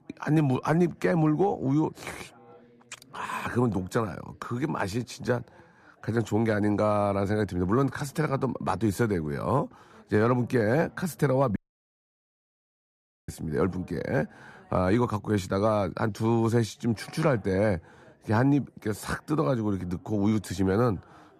한 입, 한입 깨물고 우유, 아, 그러면 녹잖아요. 그게 맛이 진짜 가장 좋은 게 아닌가라는 생각이 듭니다. 물론 카스테라가 또 맛도 있어야 되고요. 이제 여러분께 카스테라와 밀크를 드리겠습니다. 열 분께. 아, 이거 갖고 계시다가 한 두, 세 시쯤 출출할 때, 이한입 이렇게, 이렇게 싹 뜯어가지고 이렇게 넣고 우유 드시면은,